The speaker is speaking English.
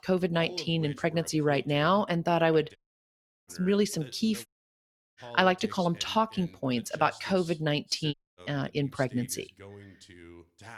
COVID 19 in pregnancy right now and thought I would down some, really some key facts. I like to call them talking points about COVID 19 uh, in pregnancy.